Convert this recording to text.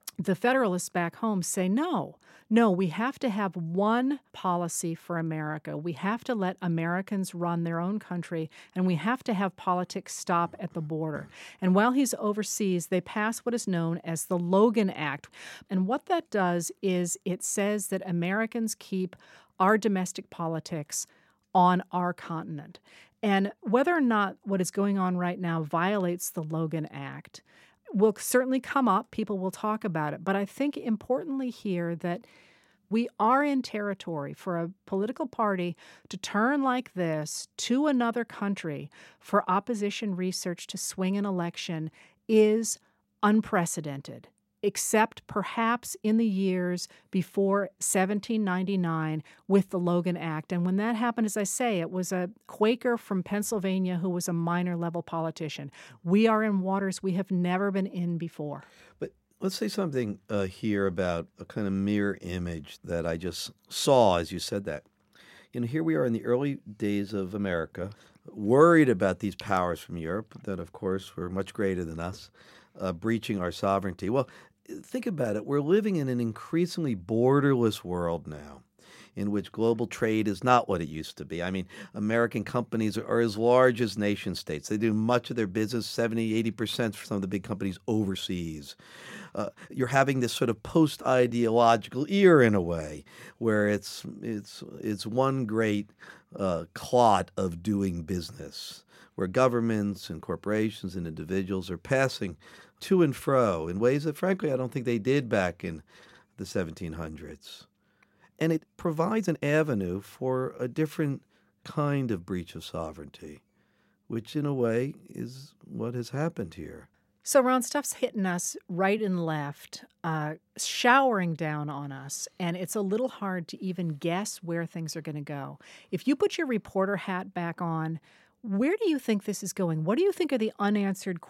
the Federalists back home say, no, no, we have to have one policy for America. We have to let Americans run their own country and we have to have politics stop at the border. And while he's overseas, they pass what is known as the Logan Act. And what that does is it says that Americans keep our domestic politics on our continent. And whether or not what is going on right now violates the Logan Act. Will certainly come up, people will talk about it. But I think importantly here that we are in territory for a political party to turn like this to another country for opposition research to swing an election is unprecedented. Except perhaps in the years before 1799, with the Logan Act, and when that happened, as I say, it was a Quaker from Pennsylvania who was a minor level politician. We are in waters we have never been in before. But let's say something uh, here about a kind of mirror image that I just saw. As you said that, you know, here we are in the early days of America, worried about these powers from Europe that, of course, were much greater than us, uh, breaching our sovereignty. Well. Think about it. We're living in an increasingly borderless world now. In which global trade is not what it used to be. I mean, American companies are, are as large as nation states. They do much of their business—70, 80 percent for some of the big companies—overseas. Uh, you're having this sort of post-ideological era in a way where it's it's it's one great uh, clot of doing business, where governments and corporations and individuals are passing to and fro in ways that, frankly, I don't think they did back in the 1700s, and it. Provides an avenue for a different kind of breach of sovereignty, which in a way is what has happened here. So, Ron, stuff's hitting us right and left, uh, showering down on us, and it's a little hard to even guess where things are going to go. If you put your reporter hat back on, where do you think this is going? What do you think are the unanswered